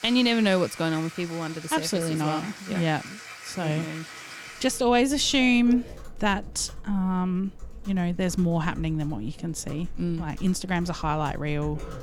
and you never know what's going on with people under the absolutely surface as not. well yeah, yeah. so just always assume that um you know there's more happening than what you can see mm. like instagram's a highlight reel